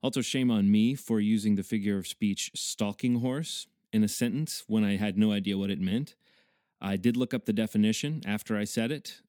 also, shame on me for using the figure of speech stalking horse in a sentence when I had no idea what it meant. I did look up the definition after I said it